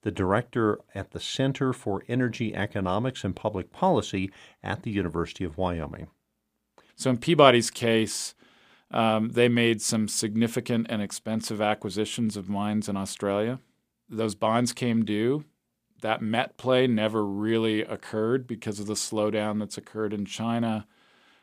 the director at the Center for Energy Economics and Public Policy at the University of Wyoming. So, in Peabody's case, um, they made some significant and expensive acquisitions of mines in Australia. Those bonds came due. That Met play never really occurred because of the slowdown that's occurred in China,